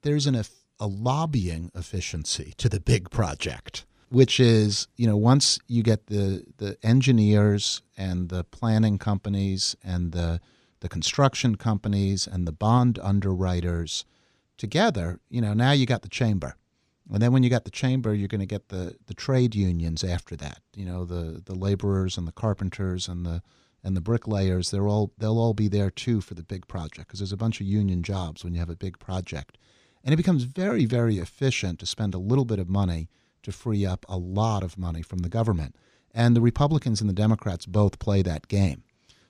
there's an, a lobbying efficiency to the big project, which is, you know once you get the, the engineers and the planning companies and the, the construction companies and the bond underwriters together, you know, now you got the chamber. And then when you got the chamber you're going to get the, the trade unions after that you know the, the laborers and the carpenters and the and the bricklayers they're all they'll all be there too for the big project because there's a bunch of union jobs when you have a big project and it becomes very very efficient to spend a little bit of money to free up a lot of money from the government and the republicans and the democrats both play that game